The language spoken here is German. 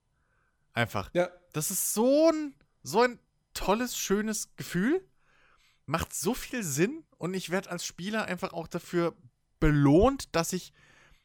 einfach ja. das ist so ein so ein Tolles, schönes Gefühl macht so viel Sinn und ich werde als Spieler einfach auch dafür belohnt, dass ich